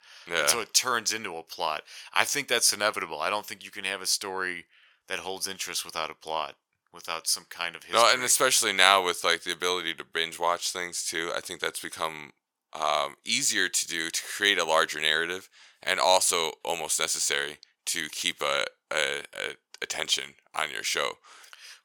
And so it turns into a plot. I think that's inevitable. I don't think you can have a story that holds interest without a plot without some kind of history. no and especially now with like the ability to binge watch things too i think that's become um, easier to do to create a larger narrative and also almost necessary to keep a, a, a attention on your show